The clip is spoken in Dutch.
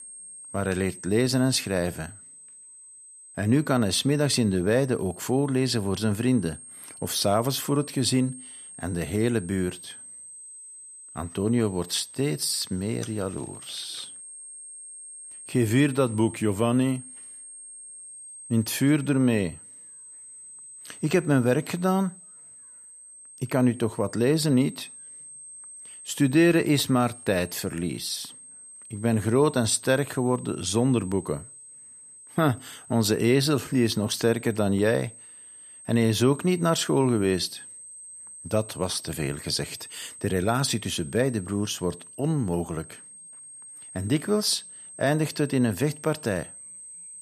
waar hij leert lezen en schrijven. En nu kan hij smiddags in de weide ook voorlezen voor zijn vrienden. Of s'avonds voor het gezin en de hele buurt. Antonio wordt steeds meer jaloers. Geef hier dat boek, Giovanni. In het vuur ermee. Ik heb mijn werk gedaan. Ik kan u toch wat lezen, niet? Studeren is maar tijdverlies. Ik ben groot en sterk geworden zonder boeken. Huh, onze ezelflie is nog sterker dan jij. En hij is ook niet naar school geweest. Dat was te veel gezegd. De relatie tussen beide broers wordt onmogelijk. En dikwijls eindigt het in een vechtpartij.